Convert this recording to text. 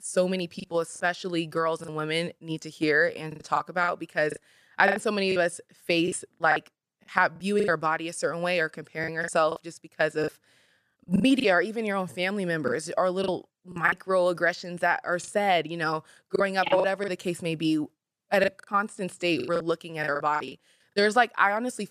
so many people, especially girls and women, need to hear and to talk about because I think so many of us face like ha- viewing our body a certain way or comparing ourselves just because of the media or even your own family members, or little microaggressions that are said, you know, growing up yeah. or whatever the case may be. At a constant state, we're looking at our body. There's like, I honestly